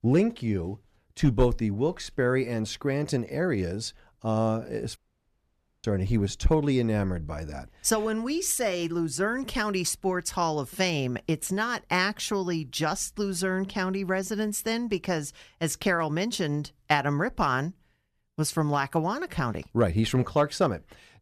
link you to both the Wilkes-Barre and Scranton areas? Uh, as concerned, he was totally enamored by that. So, when we say Luzerne County Sports Hall of Fame, it's not actually just Luzerne County residents, then, because as Carol mentioned, Adam Rippon was from Lackawanna County. Right, he's from Clark Summit.